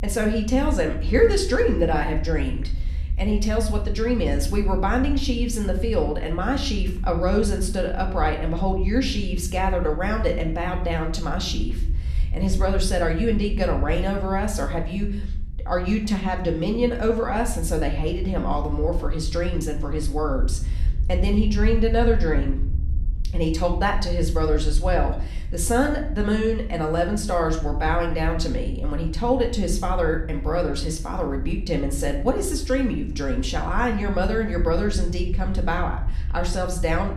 and so he tells them hear this dream that i have dreamed and he tells what the dream is we were binding sheaves in the field and my sheaf arose and stood upright and behold your sheaves gathered around it and bowed down to my sheaf and his brothers said are you indeed going to reign over us or have you are you to have dominion over us and so they hated him all the more for his dreams and for his words and then he dreamed another dream and he told that to his brothers as well. The sun, the moon, and eleven stars were bowing down to me. And when he told it to his father and brothers, his father rebuked him and said, What is this dream you've dreamed? Shall I and your mother and your brothers indeed come to bow ourselves down